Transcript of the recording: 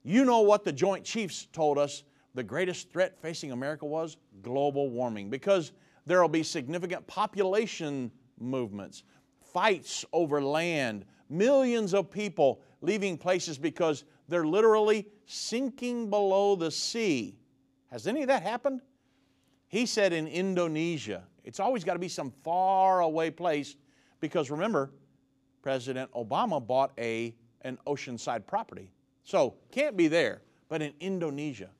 you know what the joint chiefs told us the greatest threat facing america was global warming because there will be significant population movements fights over land millions of people leaving places because they're literally sinking below the sea has any of that happened he said in indonesia it's always got to be some far away place because remember president obama bought a an oceanside property so can't be there but in indonesia